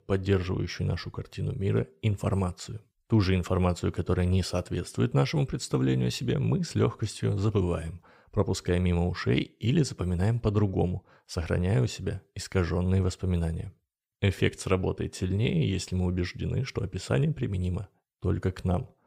поддерживающую нашу картину мира, информацию. Ту же информацию, которая не соответствует нашему представлению о себе, мы с легкостью забываем, пропуская мимо ушей или запоминаем по-другому, сохраняя у себя искаженные воспоминания. Эффект сработает сильнее, если мы убеждены, что описание применимо только к нам.